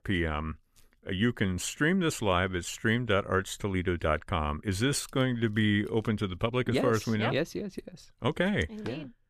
p.m. Uh, you can stream this live at stream.artstoledo.com. Is this going to be open to the public as yes, far as we know? Yeah. Yes, yes, yes. Okay. Indeed. Mm-hmm. Yeah.